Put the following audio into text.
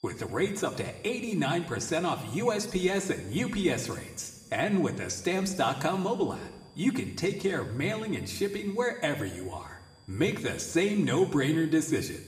with rates up to 89% off USPS and UPS rates. And with the stamps.com mobile app, you can take care of mailing and shipping wherever you are. Make the same no-brainer decision